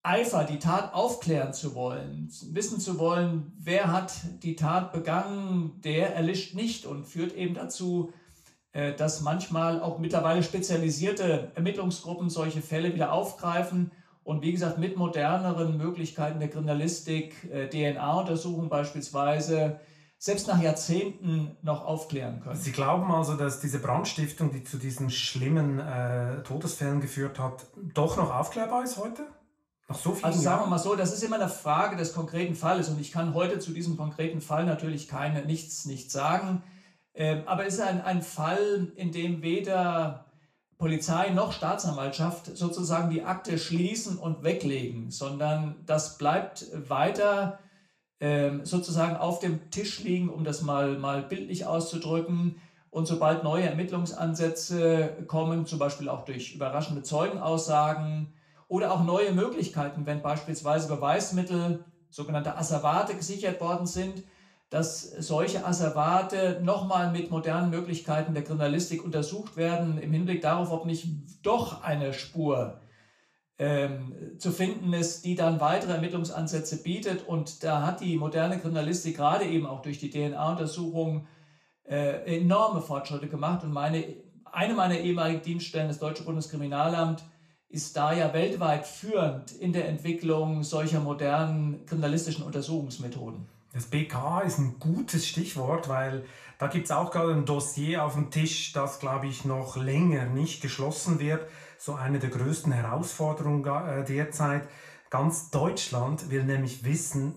Eifer, die Tat aufklären zu wollen, wissen zu wollen, wer hat die Tat begangen, der erlischt nicht und führt eben dazu, dass manchmal auch mittlerweile spezialisierte Ermittlungsgruppen solche Fälle wieder aufgreifen. Und wie gesagt, mit moderneren Möglichkeiten der Kriminalistik, DNA-Untersuchungen beispielsweise, selbst nach Jahrzehnten noch aufklären können. Sie glauben also, dass diese Brandstiftung, die zu diesen schlimmen äh, Todesfällen geführt hat, doch noch aufklärbar ist heute? Nach so vielen also sagen Jahren? wir mal so, das ist immer eine Frage des konkreten Falles. Und ich kann heute zu diesem konkreten Fall natürlich keine, nichts, nichts sagen. Ähm, aber es ist ein, ein Fall, in dem weder Polizei noch Staatsanwaltschaft sozusagen die Akte schließen und weglegen, sondern das bleibt weiter. Sozusagen auf dem Tisch liegen, um das mal, mal bildlich auszudrücken. Und sobald neue Ermittlungsansätze kommen, zum Beispiel auch durch überraschende Zeugenaussagen oder auch neue Möglichkeiten, wenn beispielsweise Beweismittel, sogenannte Asservate gesichert worden sind, dass solche Asservate nochmal mit modernen Möglichkeiten der Kriminalistik untersucht werden im Hinblick darauf, ob nicht doch eine Spur zu finden ist, die dann weitere Ermittlungsansätze bietet. Und da hat die moderne Kriminalistik gerade eben auch durch die DNA-Untersuchung äh, enorme Fortschritte gemacht. Und meine, eine meiner ehemaligen Dienststellen, das Deutsche Bundeskriminalamt, ist da ja weltweit führend in der Entwicklung solcher modernen kriminalistischen Untersuchungsmethoden. Das BK ist ein gutes Stichwort, weil da gibt's auch gerade ein Dossier auf dem Tisch, das glaube ich noch länger nicht geschlossen wird, so eine der größten Herausforderungen derzeit. Ganz Deutschland will nämlich wissen,